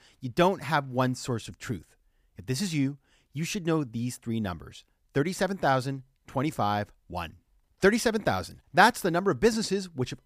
You don't have one source of truth. If this is you, you should know these three numbers: 37,000, 25, one. Thirty-seven thousand. That's the number of businesses which have